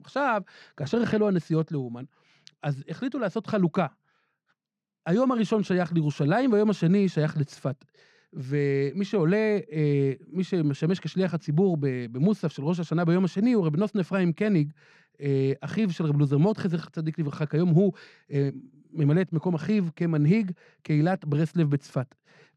עכשיו, כאשר החלו הנסיעות לאומן, אז החליטו לעשות חלוקה. היום הראשון שייך לירושלים, והיום השני שייך לצפת. ומי שעולה, מי שמשמש כשליח הציבור במוסף של ראש השנה ביום השני, הוא רבי נוסן אפרים קניג, אחיו של רבי לוזר מורדכס, זכר צדיק לברכה, כיום הוא ממלא את מקום אחיו כמנהיג קהילת ברסלב בצפת.